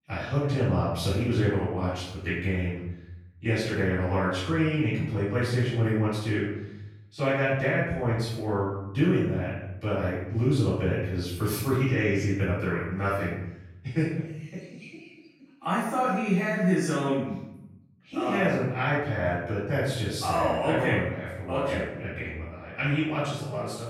I hooked him up so he was able to watch the big game yesterday on a large screen. He can play PlayStation when he wants to. So I got dad points for doing that, but I lose him a bit because for three days he'd been up there with nothing. I thought he had his own. He um, has an iPad, but that's just sad. Oh, okay. I don't want him to have to watch okay. a, a game on the iPad. I mean, he watches a lot of stuff